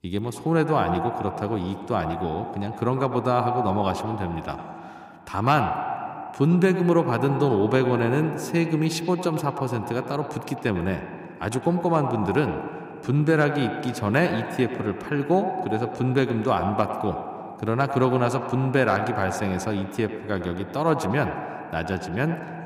이게 뭐 손해도 아니고 그렇다고 이익도 아니고 그냥 그런가 보다 하고 넘어가시면 됩니다. 다만, 분배금으로 받은 돈 500원에는 세금이 15.4%가 따로 붙기 때문에 아주 꼼꼼한 분들은 분배락이 있기 전에 ETF를 팔고 그래서 분배금도 안 받고 그러나 그러고 나서 분배락이 발생해서 ETF 가격이 떨어지면 낮아지면